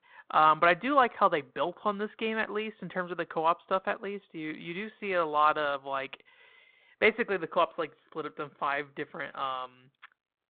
um, but I do like how they built on this game. At least in terms of the co-op stuff, at least you you do see a lot of like basically the co-ops like split up to five different um,